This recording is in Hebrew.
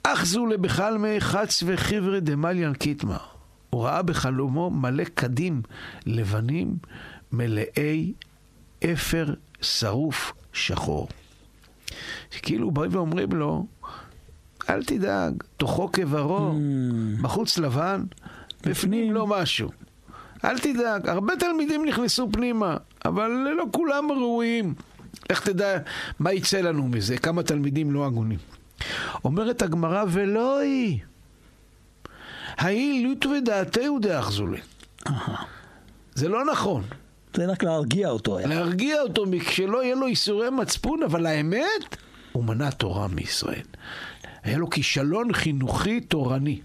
אחזו לבחלמה חץ וחברה דמליאן קיטמה. הוא ראה בחלומו מלא קדים לבנים מלאי אפר שרוף שחור. כאילו באים ואומרים לו, אל תדאג, תוכו כברו, מחוץ לבן, בפנים לא משהו. אל תדאג, הרבה תלמידים נכנסו פנימה, אבל לא כולם ראויים. איך תדע מה יצא לנו מזה, כמה תלמידים לא הגונים? אומרת הגמרא, ולא היא, האילות ודעתי הוא דרך זולי. זה לא נכון. זה רק להרגיע אותו. להרגיע אותו, מכשלא יהיו לו ייסורי מצפון, אבל האמת, הוא מנע תורה מישראל. היה לו כישלון חינוכי תורני.